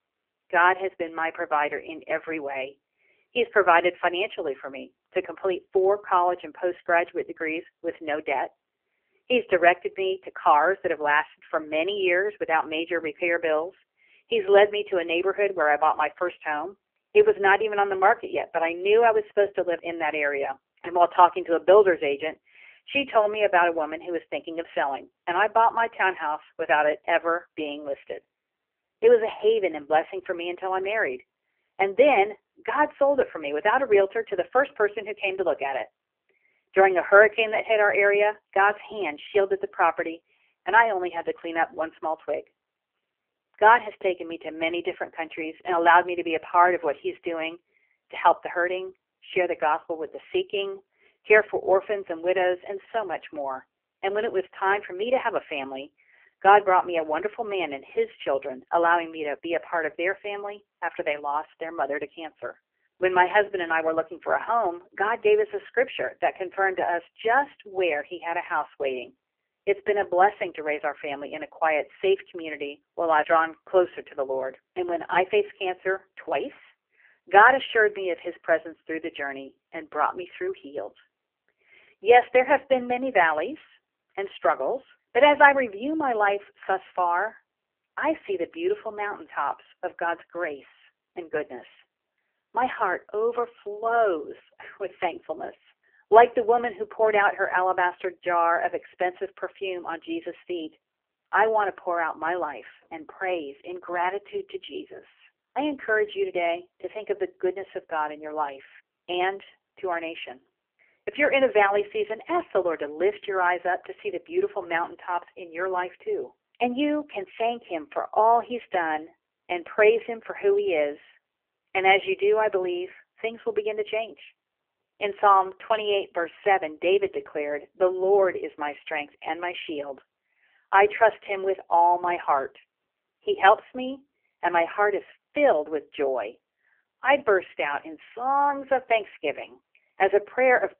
God has been my provider in every way. He's provided financially for me to complete four college and postgraduate degrees with no debt. He's directed me to cars that have lasted for many years without major repair bills. He's led me to a neighborhood where I bought my first home. It was not even on the market yet, but I knew I was supposed to live in that area. And while talking to a builder's agent, she told me about a woman who was thinking of selling, and I bought my townhouse without it ever being listed. It was a haven and blessing for me until I married, and then God sold it for me without a realtor to the first person who came to look at it. During a hurricane that hit our area, God's hand shielded the property, and I only had to clean up one small twig. God has taken me to many different countries and allowed me to be a part of what He's doing to help the hurting. Share the gospel with the seeking, care for orphans and widows, and so much more. And when it was time for me to have a family, God brought me a wonderful man and his children, allowing me to be a part of their family after they lost their mother to cancer. When my husband and I were looking for a home, God gave us a scripture that confirmed to us just where he had a house waiting. It's been a blessing to raise our family in a quiet, safe community while I've drawn closer to the Lord. And when I faced cancer twice, God assured me of his presence through the journey and brought me through healed. Yes, there have been many valleys and struggles, but as I review my life thus far, I see the beautiful mountaintops of God's grace and goodness. My heart overflows with thankfulness. Like the woman who poured out her alabaster jar of expensive perfume on Jesus' feet, I want to pour out my life and praise in gratitude to Jesus. I encourage you today to think of the goodness of God in your life and to our nation. If you're in a valley season, ask the Lord to lift your eyes up to see the beautiful mountaintops in your life, too. And you can thank Him for all He's done and praise Him for who He is. And as you do, I believe things will begin to change. In Psalm 28, verse 7, David declared, The Lord is my strength and my shield. I trust Him with all my heart. He helps me. And my heart is filled with joy. I burst out in songs of thanksgiving. As a prayer of